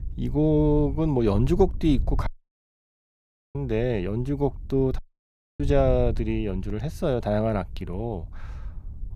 이 곡은 뭐 연주곡도 있고 가사가 한데 연주곡도 다양한 연주자들이 연주를 했어요 다양한 악기로